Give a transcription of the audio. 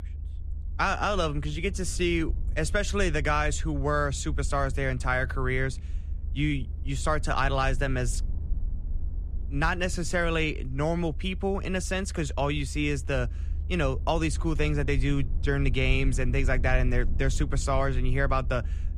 I I love them because you get to see, especially the guys who were superstars their entire careers. You you start to idolize them as. Not necessarily normal people, in a sense, because all you see is the you know, all these cool things that they do during the games and things like that, and they're they're superstars, and you hear about the